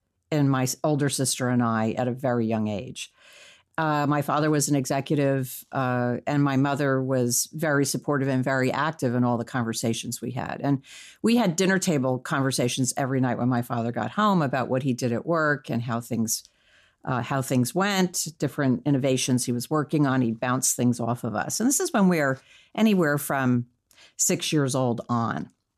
in my older sister and I at a very young age. Uh, my father was an executive, uh, and my mother was very supportive and very active in all the conversations we had. And we had dinner table conversations every night when my father got home about what he did at work and how things, uh, how things went, different innovations he was working on. He'd bounce things off of us. And this is when we're anywhere from six years old on.